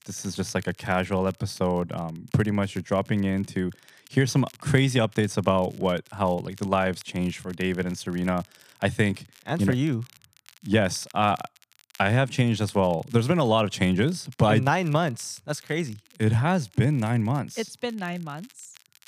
this is just like a casual episode um, pretty much you're dropping in to hear some crazy updates about what how like the lives changed for david and serena i think and you for know, you yes uh, i have changed as well there's been a lot of changes but well, nine I, months that's crazy it has been nine months it's been nine months